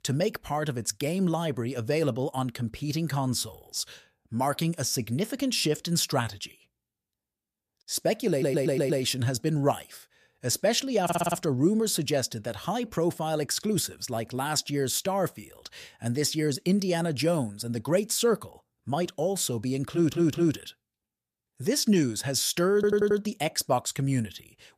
to make part of its game library available on competing consoles, marking a significant shift in strategy. Speculation has been rife, especially after rumors suggested that high profile exclusives like last year's Starfield and this year's Indiana Jones and the Great Circle might also be included. This news has stirred the Xbox community,